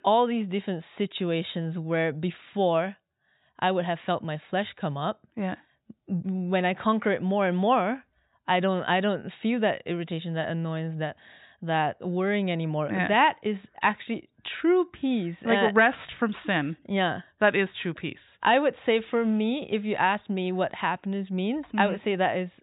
all these different situations where before I would have felt my flesh come up. Yeah. When I conquer it more and more, I don't I don't feel that irritation that annoyance that that worrying anymore. Yeah. That is actually true peace, like uh, rest from sin. Yeah. That is true peace. I would say for me if you ask me what happiness means, mm-hmm. I would say that is